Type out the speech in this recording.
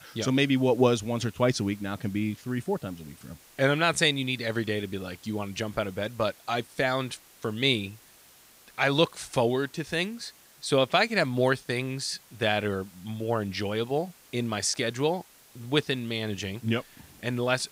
Yeah. So maybe what was once or twice a week now can be three four times a week for him. And I'm not saying you need every day to be like you want to jump out of bed, but I found for me, I look forward to things so if i can have more things that are more enjoyable in my schedule within managing yep and less